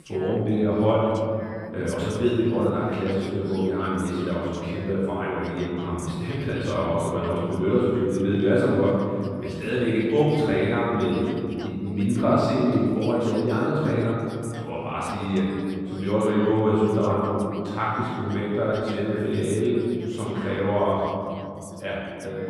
forme det her hold øh, og så ved vi godt at der er klassespillere hvor vi har en masse der er også har kæmpe erfaring at hjælpe ham bestemt altså, og som man også benytter selvfølgelig det ved vi jo alle sammen godt men stadigvæk en ung træner med et, et, mindre CV i forhold til alle de andre træner. Og så må jeg bare sige, at som vi også var inde på, jeg synes, der var nogle taktiske momenter til den her finale, som kræver ja, øh,